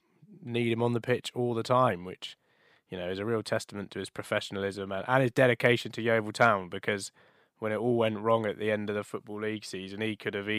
need him on the pitch all the time, which you know is a real testament to his professionalism and, and his dedication to Yeovil Town. Because when it all went wrong at the end of the football league season, he could have